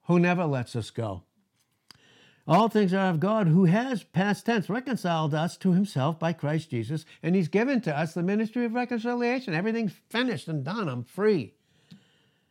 Who never lets us go? All things are of God who has, past tense, reconciled us to himself by Christ Jesus, and he's given to us the ministry of reconciliation. Everything's finished and done. I'm free.